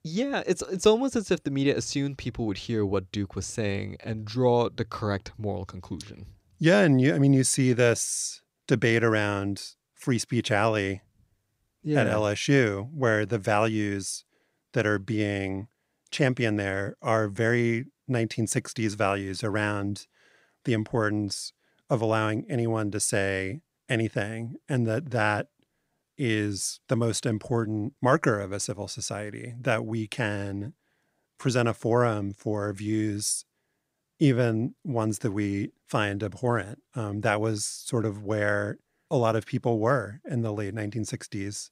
Yeah, it's it's almost as if the media assumed people would hear what Duke was saying and draw the correct moral conclusion. Yeah, and you, I mean you see this debate around free speech alley yeah. at LSU where the values that are being championed there are very 1960s values around the importance of allowing anyone to say anything, and that that is the most important marker of a civil society, that we can present a forum for views, even ones that we find abhorrent. Um, that was sort of where a lot of people were in the late 1960s